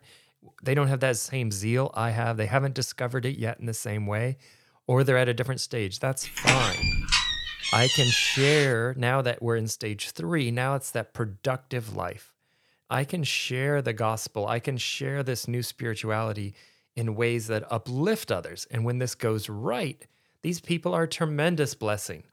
they don't have that same zeal i have they haven't discovered it yet in the same way or they're at a different stage that's fine i can share now that we're in stage 3 now it's that productive life i can share the gospel i can share this new spirituality in ways that uplift others and when this goes right these people are a tremendous blessing